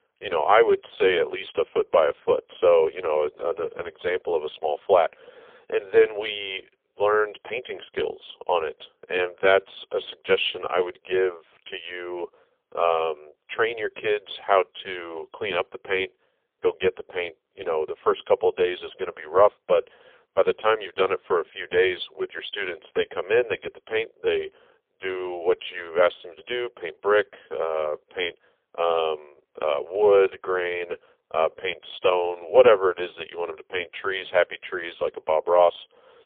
You know, I would say at least a foot by a foot. So, you know, an, an example of a small flat. And then we Learned painting skills on it. And that's a suggestion I would give to you. Um, Train your kids how to clean up the paint, go get the paint. You know, the first couple of days is going to be rough, but by the time you've done it for a few days with your students, they come in, they get the paint, they do what you've asked them to do paint brick, uh, paint um, uh, wood, grain, uh, paint stone, whatever it is that you want them to paint trees, happy trees like a Bob Ross.